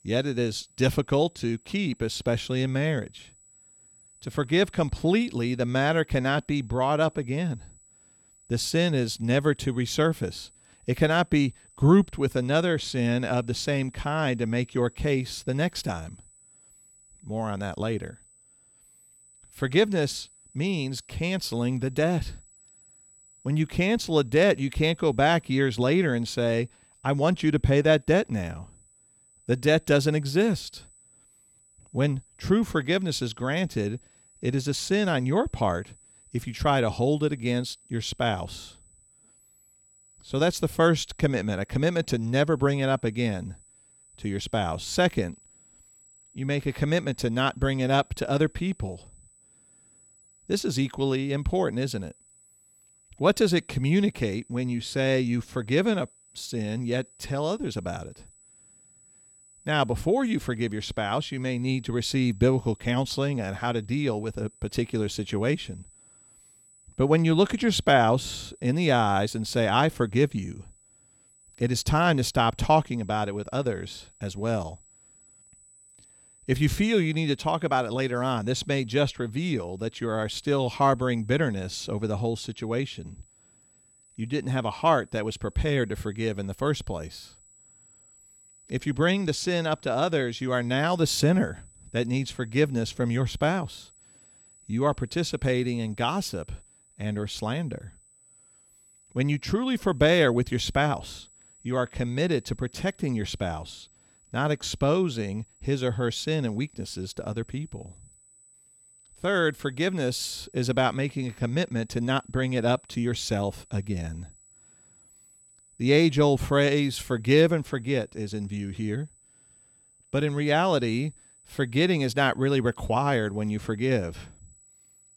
Yet it is difficult to keep especially in marriage. To forgive completely, the matter cannot be brought up again. The sin is never to resurface. It cannot be grouped with another sin of the same kind to make your case the next time. More on that later. Forgiveness means canceling the debt. When you cancel a debt, you can't go back years later and say, I want you to pay that debt now. The debt doesn't exist. When true forgiveness is granted, it is a sin on your part if you try to hold it against your spouse. So that's the first commitment a commitment to never bring it up again to your spouse. Second, you make a commitment to not bring it up to other people. This is equally important, isn't it? What does it communicate when you say you've forgiven a sin yet tell others about it? Now, before you forgive your spouse, you may need to receive biblical counseling on how to deal with a particular situation. But when you look at your spouse in the eyes and say, I forgive you, it is time to stop talking about it with others as well. If you feel you need to talk about it later on, this may just reveal that you are still harboring bitterness over the whole situation. You didn't have a heart that was prepared to forgive in the first place. If you bring the sin up to others you are now the sinner that needs forgiveness from your spouse. You are participating in gossip and or slander. When you truly forbear with your spouse, you are committed to protecting your spouse, not exposing his or her sin and weaknesses to other people. Third, forgiveness is about making a commitment to not bring it up to yourself again. The age old phrase forgive and forget is in view here. But in reality, forgetting is not really required when you forgive.